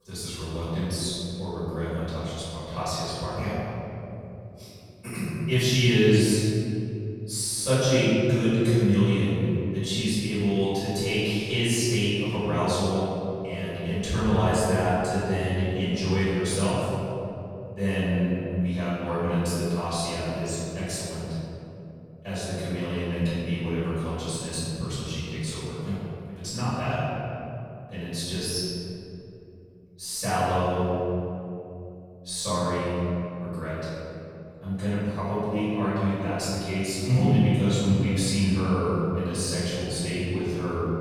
this is reluctance or regret on Tasha's part, Tasha's part. Yeah. if she is such a good chameleon that she's able to take his state of arousal and internalize that to then enjoy it herself, then we have more evidence that Tasha is excellent as the chameleon that can be whatever consciousness and person she takes over. Yeah. If it's not that, then it's just sallow, sorry, regret. I'm gonna probably argue that's the case mm-hmm. only because when we've seen her in a sexual state with her